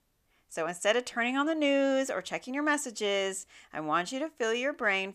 So instead of turning on the news or checking your messages, I want you to fill your brain